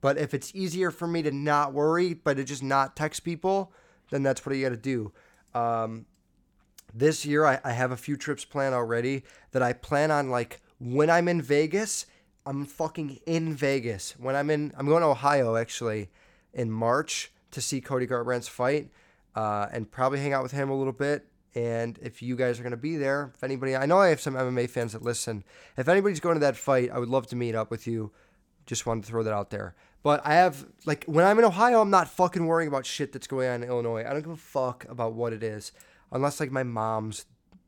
But if it's easier for me to not worry, but to just not text people, then that's what you got to do. Um, this year, I, I have a few trips planned already that I plan on, like, when I'm in Vegas, I'm fucking in Vegas. When I'm in, I'm going to Ohio, actually, in March to see Cody Garbrandt's fight. Uh, and probably hang out with him a little bit. And if you guys are going to be there, if anybody, I know I have some MMA fans that listen. If anybody's going to that fight, I would love to meet up with you. Just wanted to throw that out there. But I have, like, when I'm in Ohio, I'm not fucking worrying about shit that's going on in Illinois. I don't give a fuck about what it is. Unless, like, my mom's,